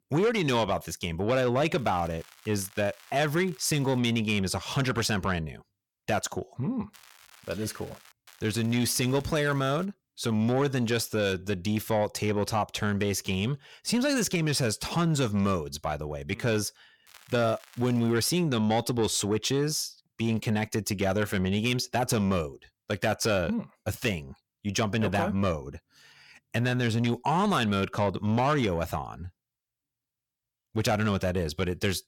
we already know about this game but what i like about it is that every single minigame is 100% brand new? That's cool. Hmm. That is cool. There's a new single player mode. So, more than just the, the default tabletop turn based game, seems like this game just has tons of modes, by the way, because the when we were seeing the multiple switches being connected together for minigames, that's a mode. Like, that's a, hmm. a thing. You jump into okay. that mode. And then there's a new online mode called Mario Athon which I don't know what that is but it, there's